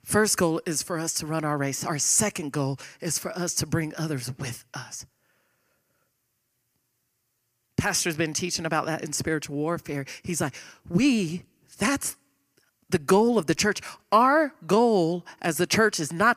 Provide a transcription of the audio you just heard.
First goal is for us to run our race. Our second goal is for us to bring others with us. Pastor's been teaching about that in spiritual warfare. He's like, we, that's the goal of the church. Our goal as the church is